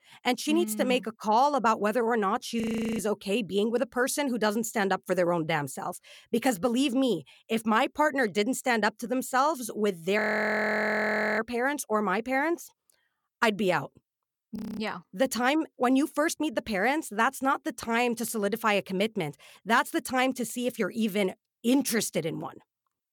And she mm. needs to make a call about whether or not she's okay being with a person who doesn't stand up for their own damn self. Because believe me, if my partner didn't stand up to themselves with their parents or my parents, I'd be out. Yeah. The time when you first meet the parents, that's not the time to solidify a commitment. That's the time to see if you're even interested in one.